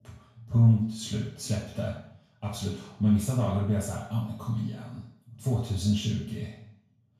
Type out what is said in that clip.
Punkt slut. Släpp det. Men vissa dagar då blir jag så här... Ah, men kom igen.